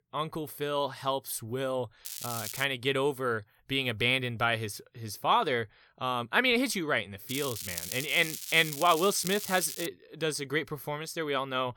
Uncle Phil helps Will, uh, kind of get over being abandoned by his his father, um, I mean, it hits you right in the feels, man. And and and while Will Smith has it, does a great performance there, we all know